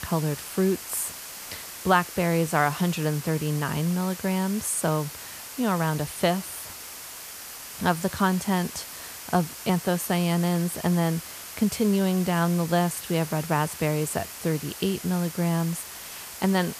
colored fruits. Blackberries are 139 milligrams, so you know, around a fifth of the content of anthocyanins and then continuing down the list we have red raspberries at 38 milligrams and then